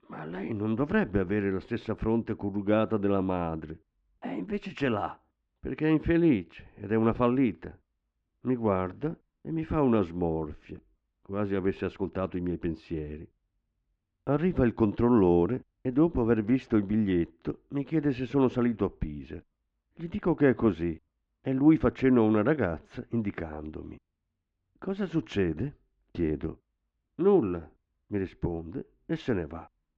Ma lei non dovrebbe avere la stessa fronte corrugata della madre. E invece ce l'ha, perché è infelice ed è una fallita. Mi guarda e mi fa una smorfia, quasi avesse ascoltato i miei pensieri. Arriva il controllore e, dopo aver visto il biglietto, mi chiede se sono salito a Pisa. Gli dico che è così. E lui facendo una ragazza indicandomi. Cosa succede? chiedo. Nulla, mi risponde e se ne va.